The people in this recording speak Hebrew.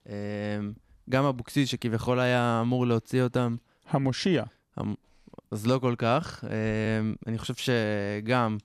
גם אבוקסיס שכביכול היה אמור להוציא אותם. המושיע. אז לא כל כך, אני חושב שגם